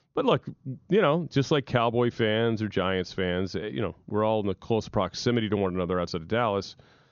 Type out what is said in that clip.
But look, you know, just like Cowboy fans or Giants fans, you know, we're all in the close proximity to one another outside of Dallas.